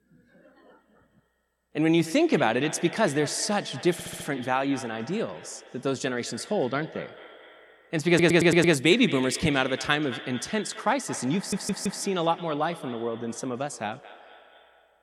and when you think about it, it's because there's such different values and ideals that those generations hold, aren't they? And it's because baby boomers came out of a time of intense crisis, and you've seen a lot more life in the world than some of us have.